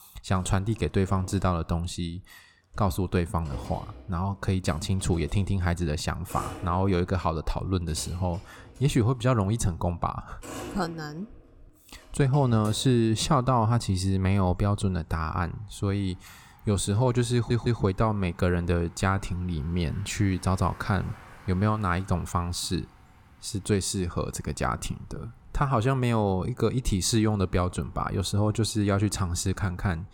想传递给对方知道的东西告诉对方的话，然后可以讲清楚，也听听孩子的想法，然后有一个好的讨论的时候，也许会比较容易成功吧。可能最后呢，是孝道，它其实没有标准的答案，所以有时候就是回到每个人的家庭里面去找找看，有没有哪一种方式是最适合这个家庭的。它好像没有一个一体适用的标准吧，有时候就是要去尝试看看